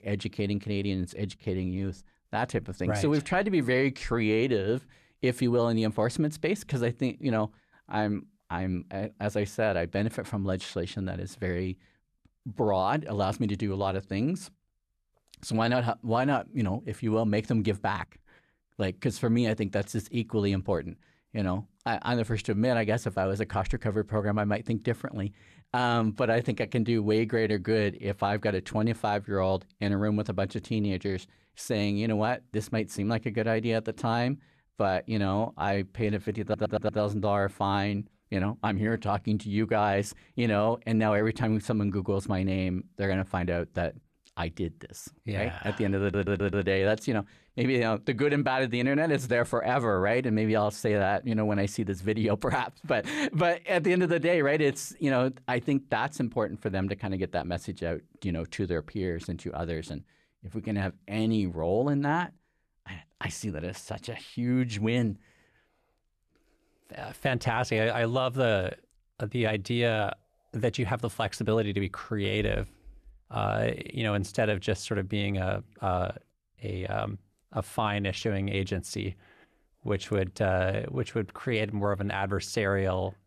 educating canadians educating youth that type of thing right. so we've tried to be very creative if you will in the enforcement space because i think you know i'm I'm, As I said, I benefit from legislation that is very broad, allows me to do a lot of things. So why not? Why not? You know, if you will, make them give back. Like, because for me, I think that's just equally important. You know, I, I'm the first to admit. I guess if I was a cost recovery program, I might think differently. Um, but I think I can do way greater good if I've got a 25 year old in a room with a bunch of teenagers saying, you know what? This might seem like a good idea at the time, but you know, I paid a $50,000 fine you know i'm here talking to you guys you know and now every time someone googles my name they're going to find out that i did this yeah. right at the end of the day that's you know maybe you know, the good and bad of the internet is there forever right and maybe i'll say that you know when i see this video perhaps but but at the end of the day right it's you know i think that's important for them to kind of get that message out you know to their peers and to others and if we can have any role in that i, I see that as such a huge win uh, fantastic! I, I love the uh, the idea that you have the flexibility to be creative. Uh, you know, instead of just sort of being a a, a, um, a fine issuing agency, which would uh, which would create more of an adversarial